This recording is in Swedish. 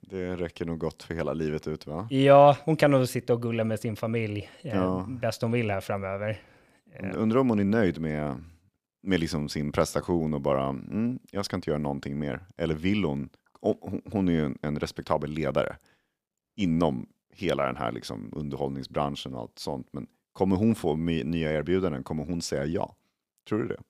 Det räcker nog gott för hela livet ut va? Ja, hon kan nog sitta och gulla med sin familj eh, ja. bäst hon vill här framöver. Undrar om hon är nöjd med, med liksom sin prestation och bara, mm, jag ska inte göra någonting mer. Eller vill hon, och hon är ju en respektabel ledare inom hela den här liksom underhållningsbranschen och allt sånt. Men kommer hon få my- nya erbjudanden? Kommer hon säga ja? Tror du det?